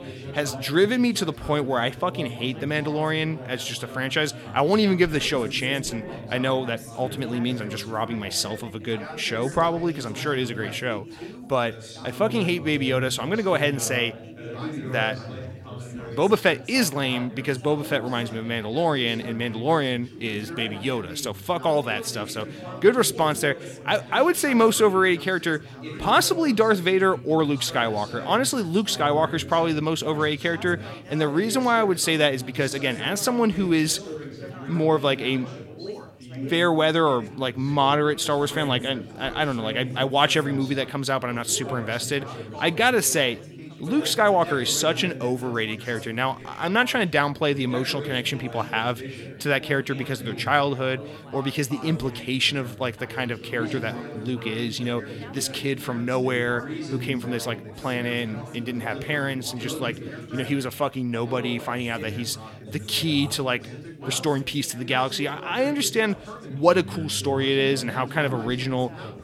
has driven me to the point where I fucking hate the Mandalorian as just a franchise. I won't even give the show a chance and I know that ultimately means I'm just robbing myself of a good show probably because I'm sure it is a great show. But I fucking hate Baby Yoda, so I'm going to go ahead and say that Boba Fett is lame because Boba Fett reminds me of Mandalorian, and Mandalorian is Baby Yoda. So fuck all that stuff. So good response there. I, I would say most overrated character, possibly Darth Vader or Luke Skywalker. Honestly, Luke Skywalker is probably the most overrated character. And the reason why I would say that is because, again, as someone who is more of like a. Fair weather or like moderate Star Wars fan. Like, I'm, I, I don't know. Like, I, I watch every movie that comes out, but I'm not super invested. I gotta say, Luke Skywalker is such an overrated character. Now, I'm not trying to downplay the emotional connection people have to that character because of their childhood or because the implication of like the kind of character that Luke is. You know, this kid from nowhere who came from this like planet and, and didn't have parents and just like, you know, he was a fucking nobody finding out that he's the key to like. Restoring peace to the galaxy. I understand what a cool story it is and how kind of original